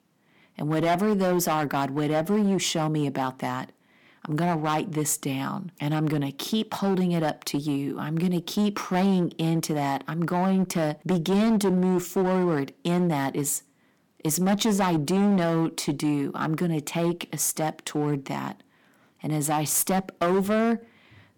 And whatever those are, God, whatever you show me about that, I'm going to write this down and I'm going to keep holding it up to you. I'm going to keep praying into that. I'm going to begin to move forward in that as, as much as I do know to do. I'm going to take a step toward that. And as I step over